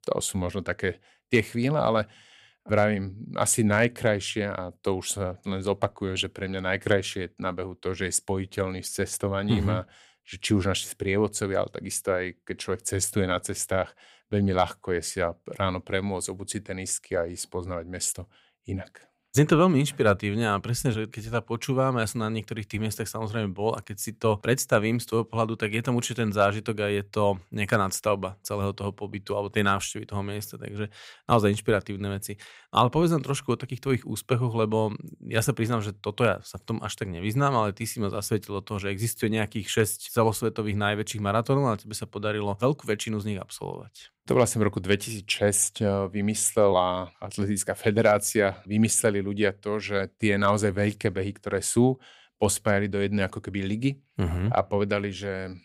to sú možno také tie chvíle, ale vravím, asi najkrajšie a to už sa len zopakuje, že pre mňa najkrajšie je na behu to, že je spojiteľný s cestovaním mm-hmm. a že či už naši sprievodcovia, ale takisto aj keď človek cestuje na cestách, veľmi ľahko je si ja ráno premôcť obuci tenisky a ísť poznávať mesto inak. Je to veľmi inšpiratívne a presne, že keď sa ja počúvame, počúvam, ja som na niektorých tých miestach samozrejme bol a keď si to predstavím z toho pohľadu, tak je tam určite ten zážitok a je to nejaká nadstavba celého toho pobytu alebo tej návštevy toho miesta. Takže naozaj inšpiratívne veci. Ale povedz trošku o takých tvojich úspechoch, lebo ja sa priznám, že toto ja sa v tom až tak nevyznám, ale ty si ma zasvetilo to, že existuje nejakých 6 celosvetových najväčších maratónov a tebe sa podarilo veľkú väčšinu z nich absolvovať. To vlastne v roku 2006 vymyslela Atletická federácia. Vymysleli ľudia to, že tie naozaj veľké behy, ktoré sú, pospájali do jednej ako keby ligy uh-huh. a povedali, že